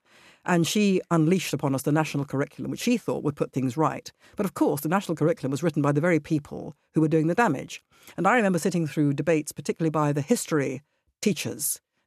And she unleashed upon us the national curriculum, which she thought would put things right. But of course, the national curriculum was written by the very people who were doing the damage. And I remember sitting through debates, particularly by the history teachers